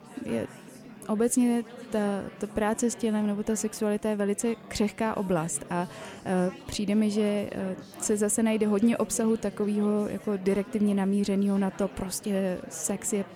je obecně. Ta, ta práce s tělem nebo ta sexualita je velice křehká oblast. A e, přijde mi, že se zase najde hodně obsahu takového jako direktivně namířeného na to, prostě sex je